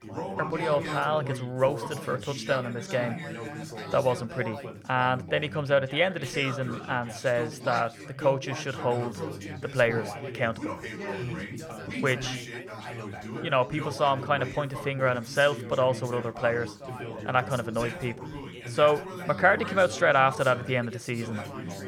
Our buddy old pal gets roasted for a touchdown in this game. That wasn't pretty. And then he comes out at the end of the season. And says that the coaches should hold the players accountable. Which. You know people saw him kind of point a finger at himself. But also at other players. And that kind of annoyed people. So. McCarthy came out straight after that at the end of the season.